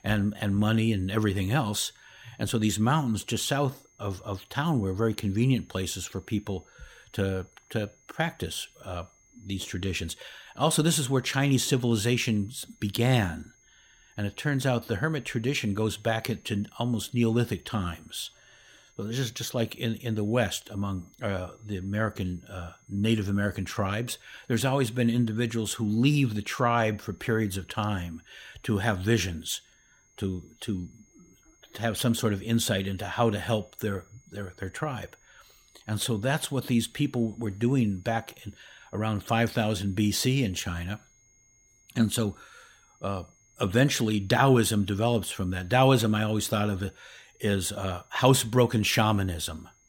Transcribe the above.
and, and money and everything else. And so these mountains just south of, of town were very convenient places for people to, to practice uh, these traditions. Also, this is where Chinese civilizations began. And it turns out the hermit tradition goes back to almost Neolithic times. Well, this is just like in, in the West among uh, the American uh, Native American tribes. There's always been individuals who leave the tribe for periods of time to have visions, to, to to have some sort of insight into how to help their their their tribe, and so that's what these people were doing back in around 5,000 B.C. in China, and so uh, eventually Taoism develops from that. Taoism, I always thought of it. Is uh, housebroken shamanism,